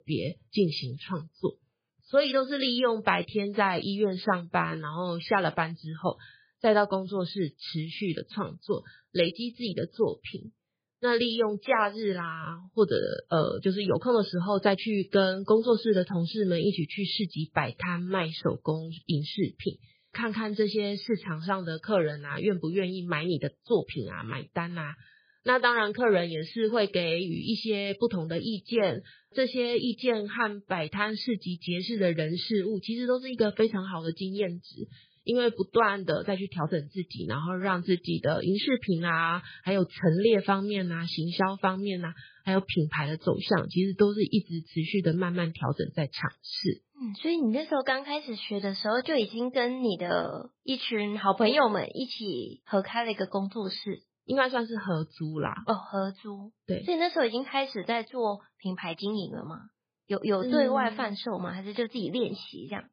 别进行创作。所以都是利用白天在医院上班，然后下了班之后，再到工作室持续的创作，累积自己的作品。那利用假日啦，或者呃，就是有空的时候，再去跟工作室的同事们一起去市集摆摊卖手工影视品。看看这些市场上的客人啊，愿不愿意买你的作品啊、买单啊？那当然，客人也是会给予一些不同的意见。这些意见和摆摊市集集市的人事物，其实都是一个非常好的经验值。因为不断的再去调整自己，然后让自己的银饰品啊，还有陈列方面啊、行销方面啊，还有品牌的走向，其实都是一直持续的慢慢调整在尝试。嗯，所以你那时候刚开始学的时候，就已经跟你的一群好朋友们一起合开了一个工作室，应该算是合租啦。哦，合租，对。所以那时候已经开始在做品牌经营了吗？有有对外贩售吗、嗯？还是就自己练习这样